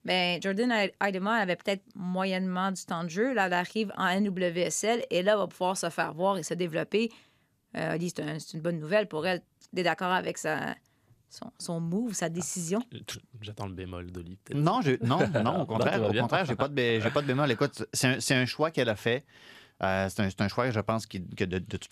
mais ben, Jordan Heidemann avait peut-être moyennement du temps de jeu. Là, elle arrive en NWSL et là, elle va pouvoir se faire voir et se développer. Euh, elle dit, c'est, un, c'est une bonne nouvelle pour elle. Elle est d'accord avec ça. Sa... Son, son move, sa décision. Ah, j'attends le bémol d'Oli, peut-être. Non, je... non, non, au contraire, non, au contraire j'ai, pas de b... j'ai pas de bémol. Écoute, c'est un, c'est un choix qu'elle a fait. Euh, c'est, un, c'est un choix que je pense que de, de